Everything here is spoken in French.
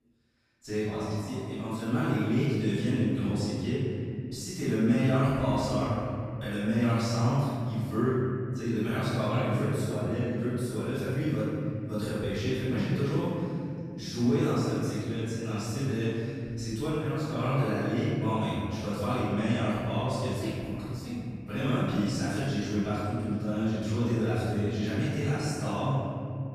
Oh. Parce qu'il dit, éventuellement, les ligues deviennent une grosse équipe, puis si t'es le meilleur passeur, ben le meilleur centre, il veut, t'sais, le meilleur scoreur, il veut que tu sois à l'aile, il veut que tu sois là, fait que lui, il va, il va te repêcher. fait que Moi, j'ai toujours joué dans cette optique-là, t'sais, dans le style de c'est toi le meilleur scoreur de la ligue, bon ben, je vais te faire les meilleurs passes. Que... C'est une bonne consigne. Vraiment, puis ça fait que j'ai joué partout, tout le temps, j'ai toujours été drafté. J'ai jamais été la star